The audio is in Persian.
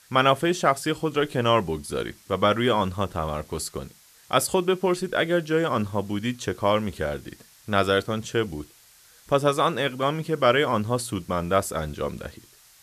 منافع شخصی خود را کنار بگذارید و بر روی آنها تمرکز کنید از خود بپرسید اگر جای آنها بودید چه کار میکردید نظرتان چه بود پس از آن اقدامی که برای آنها سودمند است انجام دهید